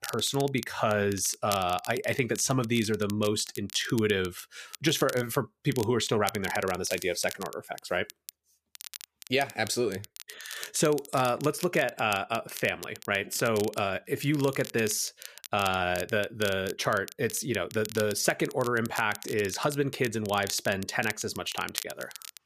personal because uh, I, I think that some of these are the most intuitive, just for for people who are still wrapping their head around this idea of second order effects, right? Yeah, absolutely. So uh, let's look at uh, uh, family, right? So uh, if you look at this uh the the chart, it's you know the the second order impact is husband, kids, and wives spend 10x as much time together.